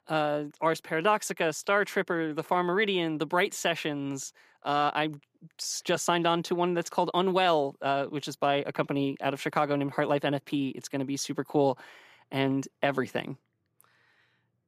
uh, Ars Paradoxica, Star Tripper, The Far Meridian, The Bright Sessions. Uh, I just signed on to one that's called Unwell, uh, which is by a company out of Chicago named Heartlife NFP. It's going to be super cool, and everything.